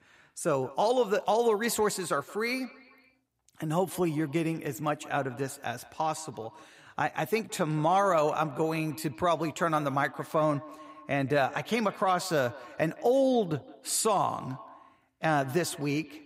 So all of the, all the resources are free. And hopefully you're getting as much out of this as possible. I, I think tomorrow I'm going to probably turn on the microphone and, uh, I came across a, an old song, uh, this week.